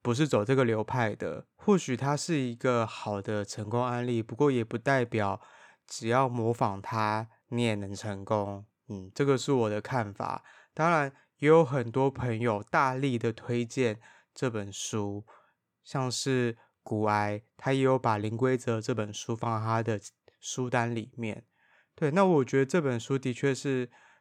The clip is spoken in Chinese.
不是走这个流派的。或许它是一个好的成功案例，不过也不代表只要模仿它，你也能成功。嗯，这个是我的看法。当然，也有很多朋友大力的推荐这本书，像是古埃，他也有把《零规则》这本书放他的书单里面。对，那我觉得这本书的确是。